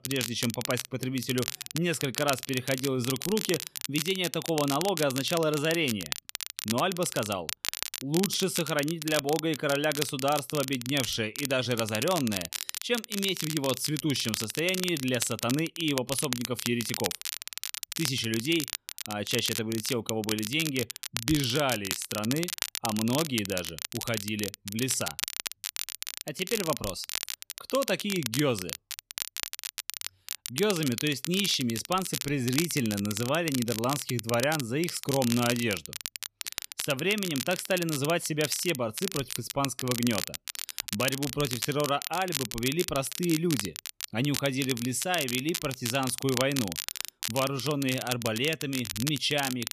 прежде чем попасть к потребителю, несколько раз переходил из рук в руки, введение такого налога означало разорение. Но Альба сказал, Лучше сохранить для бога и короля государство бедневшее и даже разоренное, чем иметь в его цветущем состоянии для сатаны и его пособников-еретиков. Тысячи людей, а чаще это были те, у кого были деньги, бежали из страны, а многие даже уходили в леса. А теперь вопрос. Кто такие гёзы? Гёзами, то есть нищими, испанцы презрительно называли нидерландских дворян за их скромную одежду. Со временем так стали называть себя все борцы против испанского гнета. Борьбу против террора Альбы повели простые люди. Они уходили в леса и вели партизанскую войну. Вооруженные арбалетами, мечами,